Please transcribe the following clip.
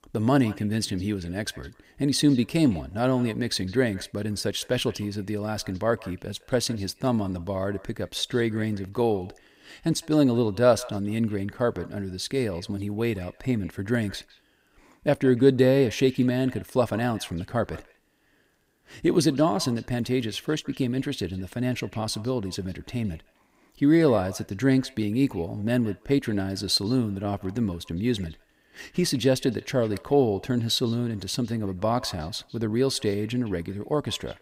the money convinced him he was an expert, and he soon became one, not only at mixing drinks, but in such specialties of the alaskan barkeep as pressing his thumb on the bar to pick up stray grains of gold, and spilling a little dust on the ingrain carpet under the scales when he weighed out payment for drinks. after a good day a shaky man could fluff an ounce from the carpet. It was at Dawson that Pantages first became interested in the financial possibilities of entertainment. He realized that the drinks being equal, men would patronize a saloon that offered the most amusement. He suggested that Charlie Cole turn his saloon into something of a box house with a real stage and a regular orchestra.